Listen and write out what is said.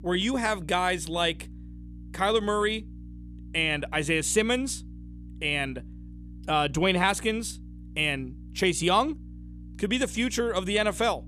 where you have guys like Kyler Murray, and Isaiah Simmons, and uh, Dwayne Haskins, and Chase Young, could be the future of the NFL.